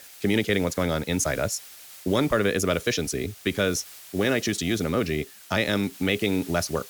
Communicating what's going on inside us. One part of it is about efficiency because when I choose to use an emoji, I am making less